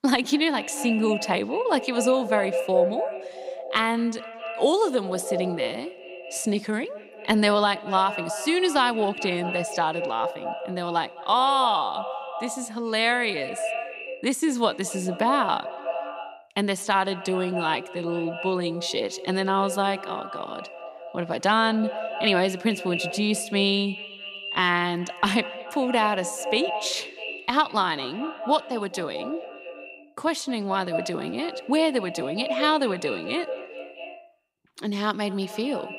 like you know like single table like it was all very formal and all of them were sitting there snickering and they were like laughing as soon as i walked in they started laughing and they were like oh this is hilarious this is what this is about and they started doing like the little bullying shit and then i was like oh god what have i done anyways the principal introduced me and i pulled out a speech outlining what they were doing questioning why they were doing it where they were doing it how they were doing it and how it made me feel